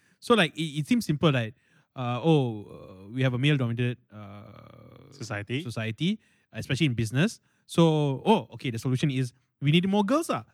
so like it, it seems simple like right? uh, oh uh, we have a male dominated uh, society society especially in business so oh okay the solution is we need more girls. La.